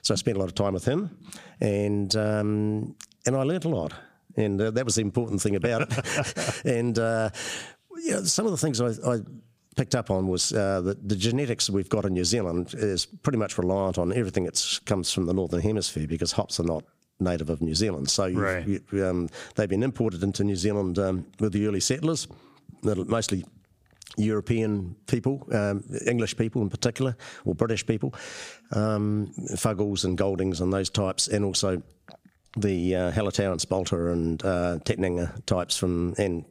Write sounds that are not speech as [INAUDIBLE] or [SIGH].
So I spent a lot of time with him and, um, and I learned a lot and uh, that was the important thing about it. [LAUGHS] [LAUGHS] and, uh, yeah, some of the things I, I picked up on was uh, that the genetics we've got in New Zealand is pretty much reliant on everything that comes from the northern hemisphere because hops are not native of New Zealand, so right. you, um, they've been imported into New Zealand um, with the early settlers, mostly European people, um, English people in particular, or British people, um, Fuggles and Goldings and those types, and also. The Hallertau uh, and Spalter and uh, Tettnanger types from and,